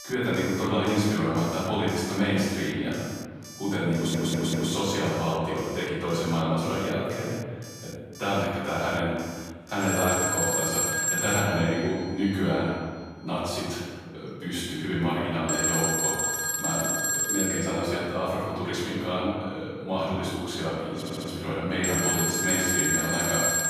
kyetä niinku todella inspiroimaan tämä poliittista mainstreamia, kuten niinku sosiaalivaltio teki toisen maailmansodan jälkeen. tämä on ehkä tämä hänen, hänen lähtökohtansa ja tähän hän ei niinku nykyään natsit pysty, hyvin marginaalinen joukko. Mä melkein sanoisin, että afrofuturisminkaan mahdollisuuksia inspiroida meidän poliittista mainstreamia on aika,